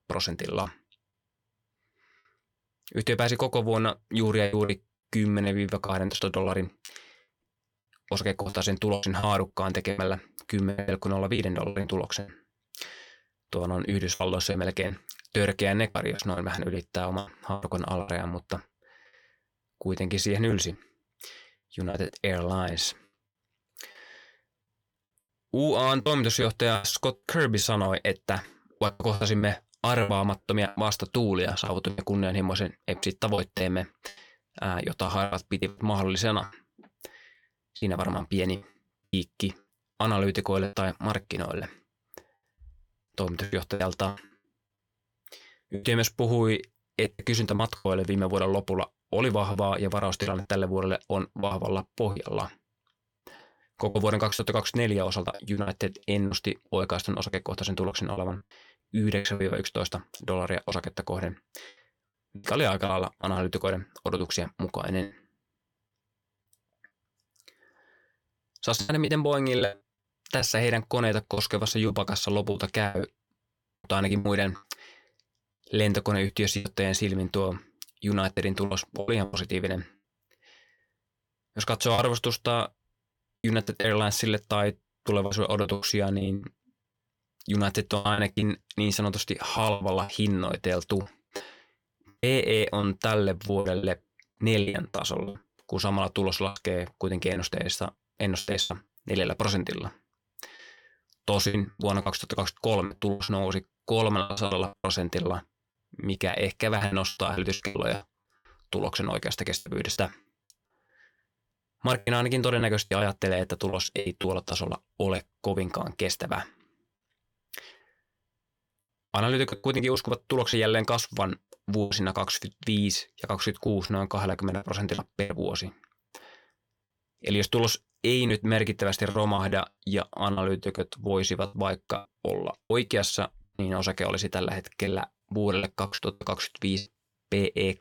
prosentilla. Yhtiö pääsi koko vuonna juuri ja juuri 10-12 dollarin osakekohtaisen tuloksen haarukkaan tekemällä 10,05 dollarin tuloksen. Tuon on Yhdysvalloissa jo melkein törkeä nekari, jos noin vähän ylittää oman harkon alarean, mutta kuitenkin siihen ylsi United Airlines. UA:n toimitusjohtaja Scott Kirby sanoi, että vaikka kohtasimme arvaamattomia vastatuulia saavutumia kunnianhimoisen EPSI-tavoitteemme, jota harvat pitivät mahdollisena, siinä varmaan pieni piikki analyytikoille tai markkinoille toimitusjohtajalta. Yhtiö myös puhui, että kysyntä matkoille viime vuoden lopulla oli vahvaa ja varaustilanne tälle vuodelle on vahvalla pohjalla. Koko vuoden 2024 osalta United ennusti oikaisten osakekohtaisen tuloksen olevan 9-11 dollaria osaketta kohden, mikä oli aika lailla analytikoiden odotuksia mukainen. Saas nähdä, miten Boeingille tässä heidän koneita koskevassa jupakassa lopulta käy, mutta ainakin muiden lentokoneyhtiösijoittajien silmin tuo Unitedin tulos oli ihan positiivinen. Jos katsoo arvostusta United Airlinesille tai tulevaisuuden odotuksia, niin United on ainakin niin sanotusti halvalla hinnoiteltu. PE on tälle vuodelle neljän tasolla, kun samalla tulos laskee kuitenkin ennusteissa, ennusteissa neljällä prosentilla. Tosin vuonna 2023 tulos nousi 300 prosentilla, mikä ehkä vähän nostaa hälytyskelloja tuloksen oikeasta kestävyydestä. Markkina ainakin todennäköisesti ajattelee, että tulos ei tuolla tasolla ole kovinkaan kestävä. Analyytikot kuitenkin uskovat tuloksen jälleen kasvavan vuosina 2025 ja 2026 noin 20 prosentilla per vuosi. Eli jos tulos ei nyt merkittävästi romahda ja analyytiköt voisivat vaikka olla oikeassa, niin osake olisi tällä hetkellä vuodelle